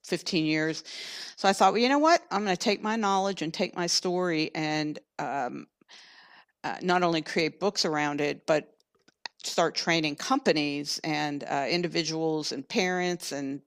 fifteen years. So I thought, well, you know what? I'm going to take my knowledge and take my story and um, uh, not only create books around it, but start training companies and uh, individuals, and parents, and